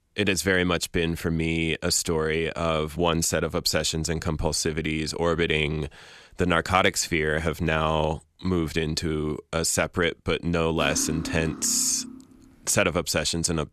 it has very much been for me a story of one set of obsessions and compulsivities orbiting the narcotic sphere have now moved into a separate but no less intense set of obsessions and